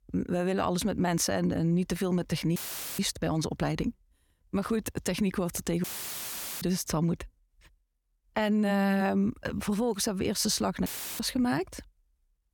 we willen alles met mensen en, en niet te veel met techniek. liefst bij onze opleiding. Maar goed, techniek wordt er tegenwoordig Dus het zal moeten. En uh, vervolgens hebben we eerst de slag naar Canvas gemaakt.